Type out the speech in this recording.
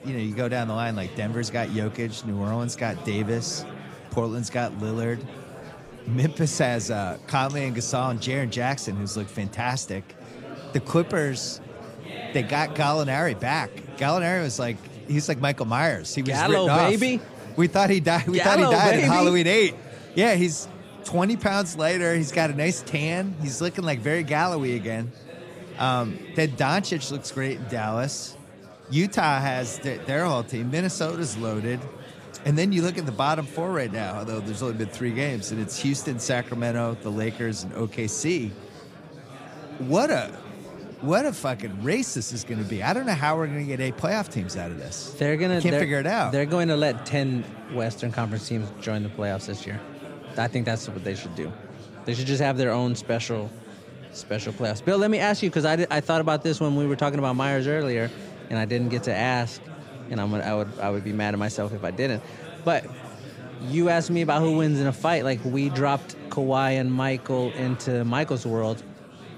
you know you go down the line like Denver's got Jokic New Orleans got Davis Portland's got Lillard. Memphis has uh, Conley and Gasol and Jaron Jackson, who's looked fantastic. The Clippers, they got Gallinari back. Gallinari was like he's like Michael Myers. He was Gallo, baby. Off. We thought he died. We Gallo, thought he died baby. in Halloween Eight. Yeah, he's twenty pounds lighter. He's got a nice tan. He's looking like very Galloway again. Um, then Doncic looks great in Dallas. Utah has de- their whole team. Minnesota's loaded. And then you look at the bottom four right now, although there's only been three games, and it's Houston, Sacramento, the Lakers, and OKC. What a, what a fucking race this is going to be. I don't know how we're going to get eight playoff teams out of this. They're going to figure it out. They're going to let 10 Western conference teams join the playoffs this year. I think that's what they should do. They should just have their own special special playoffs. Bill, let me ask you, because I, I thought about this when we were talking about Myers earlier and I didn't get to ask. And i I would I would be mad at myself if I didn't. But you asked me about who wins in a fight. Like we dropped Kawhi and Michael into Michael's world.